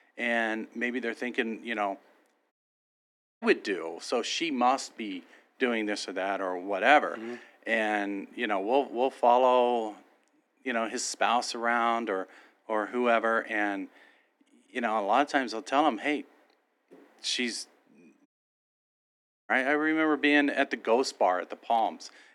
and maybe they're thinking, you know, would do, so she must be doing this or that or whatever. Mm-hmm. And, you know, we'll we'll follow, you know, his spouse around or or whoever. And you know, a lot of times they'll tell him, Hey, she's I, I remember being at the ghost bar at the Palms